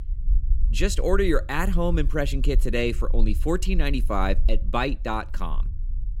Just order your at home impression kit today for only $14.95 at bite.com.